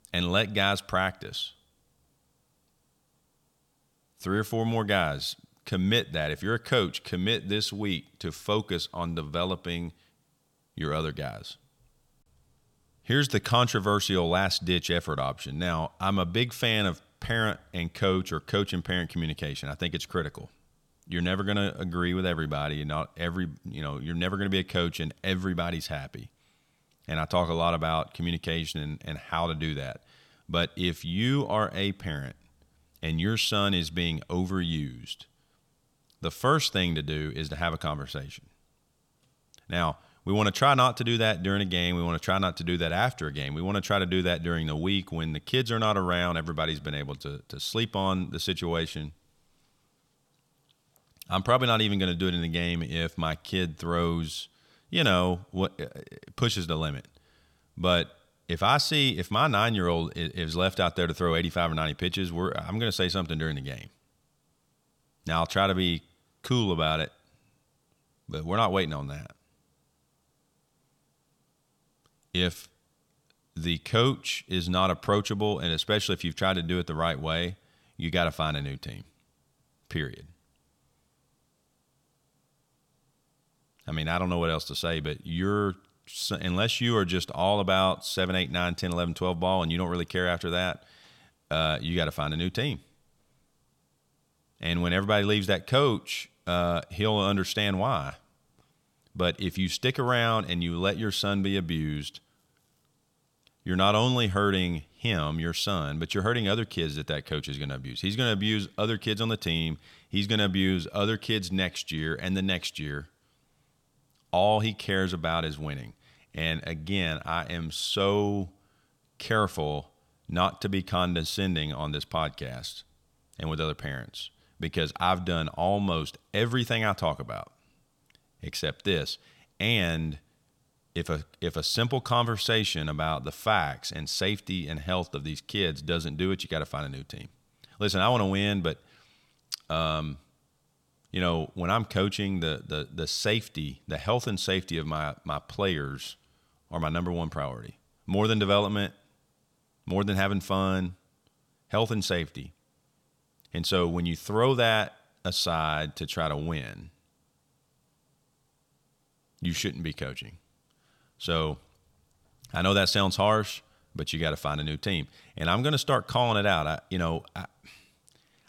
And let guys practice. Three or four more guys commit that. If you're a coach, commit this week to focus on developing your other guys. Here's the controversial last ditch effort option. Now, I'm a big fan of parent and coach or coach and parent communication, I think it's critical. You're never going to agree with everybody. And not every you know. You're never going to be a coach and everybody's happy. And I talk a lot about communication and, and how to do that. But if you are a parent and your son is being overused, the first thing to do is to have a conversation. Now we want to try not to do that during a game. We want to try not to do that after a game. We want to try to do that during the week when the kids are not around. Everybody's been able to to sleep on the situation i'm probably not even going to do it in the game if my kid throws you know what uh, pushes the limit but if i see if my nine year old is left out there to throw 85 or 90 pitches we're, i'm going to say something during the game now i'll try to be cool about it but we're not waiting on that if the coach is not approachable and especially if you've tried to do it the right way you got to find a new team period I mean, I don't know what else to say, but you're, unless you are just all about 7, 8, 9, 10, 11, 12 ball and you don't really care after that, uh, you got to find a new team. And when everybody leaves that coach, uh, he'll understand why. But if you stick around and you let your son be abused, you're not only hurting him, your son, but you're hurting other kids that that coach is going to abuse. He's going to abuse other kids on the team, he's going to abuse other kids next year and the next year. All he cares about is winning, and again, I am so careful not to be condescending on this podcast and with other parents because I've done almost everything I talk about, except this. And if a if a simple conversation about the facts and safety and health of these kids doesn't do it, you got to find a new team. Listen, I want to win, but. Um, you know when i'm coaching the, the the safety the health and safety of my my players are my number one priority more than development more than having fun health and safety and so when you throw that aside to try to win you shouldn't be coaching so i know that sounds harsh but you got to find a new team and i'm going to start calling it out I, you know i